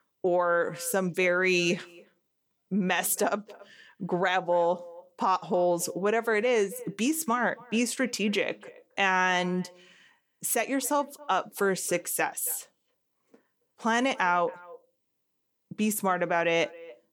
or some very messed up gravel potholes, whatever it is, be smart, be strategic, and set yourself up for success. Plan it out, be smart about it,